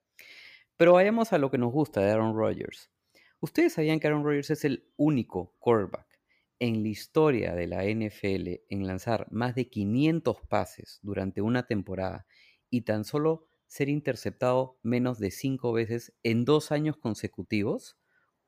Pero vayamos a lo que nos gusta de Aaron Rodgers. Ustedes sabían que Aaron Rodgers es el único quarterback en la historia de la NFL en lanzar más de 500 pases durante una temporada y tan solo ser interceptado menos de cinco veces en dos años consecutivos.